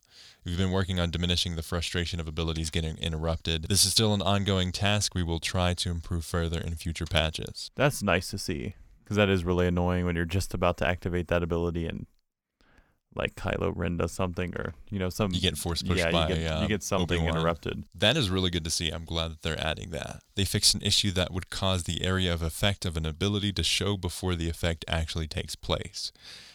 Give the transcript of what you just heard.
We've been working on diminishing the frustration of abilities getting interrupted. This is still an ongoing task we will try to improve further in future patches. That's nice to see, because that is really annoying when you're just about to activate that ability and. Like Kylo Ren does something, or you know, some you get force pushed yeah, by, you get, uh, you get something Obi-Wan. interrupted. That is really good to see. I'm glad that they're adding that. They fixed an issue that would cause the area of effect of an ability to show before the effect actually takes place.